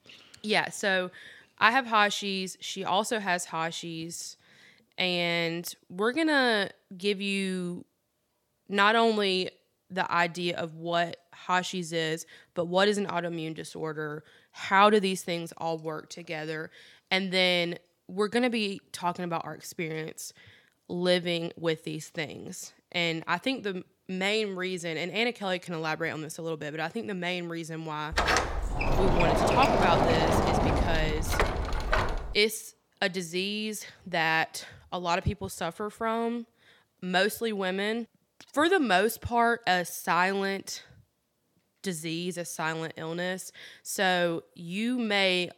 yeah, so I have hashis. She also has hashis, and we're gonna give you not only the idea of what hashis is, but what is an autoimmune disorder. How do these things all work together, and then. We're going to be talking about our experience living with these things. And I think the main reason, and Anna Kelly can elaborate on this a little bit, but I think the main reason why we wanted to talk about this is because it's a disease that a lot of people suffer from, mostly women. For the most part, a silent, Disease, a silent illness. So you may